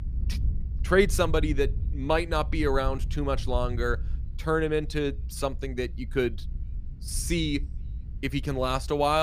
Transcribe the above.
trade somebody that might not be around too much longer, turn him into something that you could see if he can last a